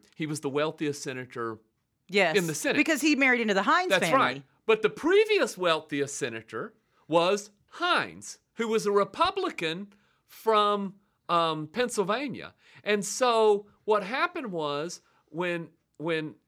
he was the wealthiest senator yes, in the senate because he married into the hines That's family right. but the previous wealthiest senator was hines who was a republican from um, pennsylvania and so what happened was when, when